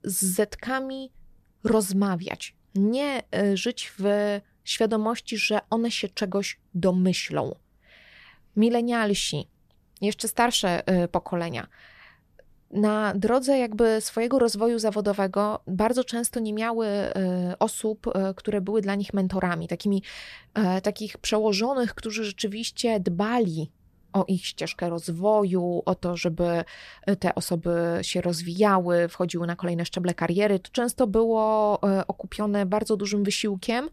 z zetkami rozmawiać, nie y, żyć w świadomości, że one się czegoś domyślą. Milenialsi, jeszcze starsze pokolenia na drodze jakby swojego rozwoju zawodowego bardzo często nie miały osób, które były dla nich mentorami, takimi, takich przełożonych, którzy rzeczywiście dbali o ich ścieżkę rozwoju, o to, żeby te osoby się rozwijały, wchodziły na kolejne szczeble kariery, to często było okupione bardzo dużym wysiłkiem